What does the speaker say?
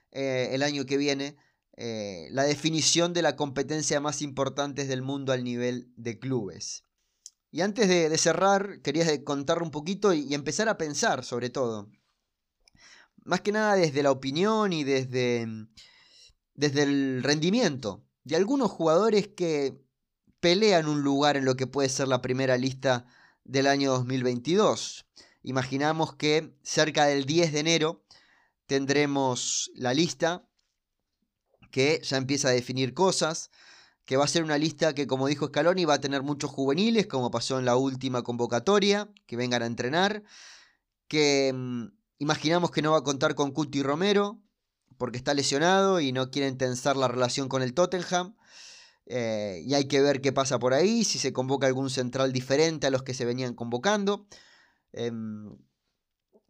eh, el año que viene. Eh, la definición de la competencia más importante del mundo al nivel de clubes. Y antes de, de cerrar, quería contar un poquito y, y empezar a pensar sobre todo. Más que nada desde la opinión y desde, desde el rendimiento de algunos jugadores que pelean un lugar en lo que puede ser la primera lista del año 2022. Imaginamos que cerca del 10 de enero tendremos la lista. Que ya empieza a definir cosas. Que va a ser una lista que, como dijo Scaloni, va a tener muchos juveniles. Como pasó en la última convocatoria. Que vengan a entrenar. Que mmm, imaginamos que no va a contar con Cuti Romero. Porque está lesionado. Y no quieren tensar la relación con el Tottenham. Eh, y hay que ver qué pasa por ahí. Si se convoca algún central diferente a los que se venían convocando. Eh,